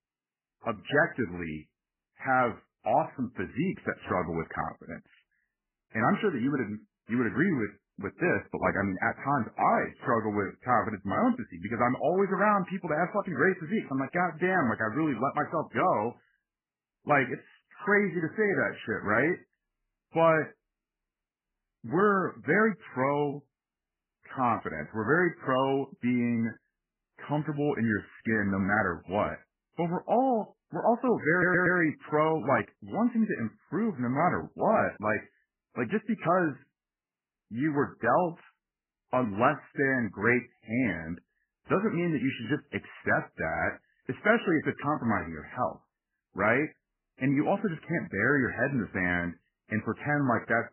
objectively have awesome physiques that struggle with confidence. And I'm sure that you would, you would agree with, with this, but like, I mean, at times I struggle with confidence in my own physique because I'm always around people that have fucking great physiques. I'm like, God damn, like i really let myself go. Like, it's crazy to say that shit. Right. But we're very pro confidence we're very pro being comfortable in your skin no matter what but we're all we're also very pro like wanting to improve no matter what like like just because you were dealt a less than great hand doesn't mean that you should just accept that especially if it's compromising your health right and you also just can't bury your head in the sand and pretend like that